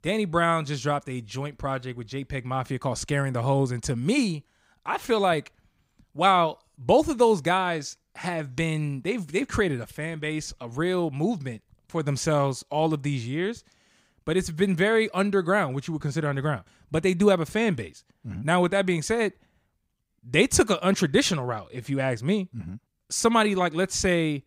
Danny Brown just dropped a joint project with JPEG Mafia called "Scaring the Holes," and to me, I feel like while both of those guys have been, they've they've created a fan base, a real movement for themselves all of these years. But it's been very underground, which you would consider underground. But they do have a fan base. Mm-hmm. Now, with that being said, they took an untraditional route. If you ask me, mm-hmm. somebody like let's say